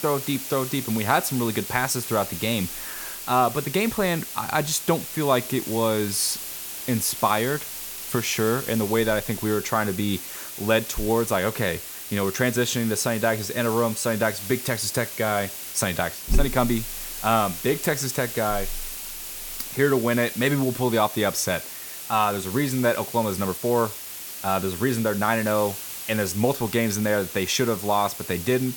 it deep, throw it deep. And we had some really good passes throughout the game. Uh, but the game plan, I, I just don't feel like it was inspired, for sure. In the way that I think we were trying to be led towards, like, okay, you know, we're transitioning to Sunny Dykes in a room. Sonny Dykes, big Texas Tech guy. Sonny Dykes, Sunny um, big Texas Tech guy. Here to win it. Maybe we'll pull the off the upset. Uh, there's a reason that Oklahoma is number four. Uh, there's a reason they're nine and zero. And there's multiple games in there that they should have lost, but they didn't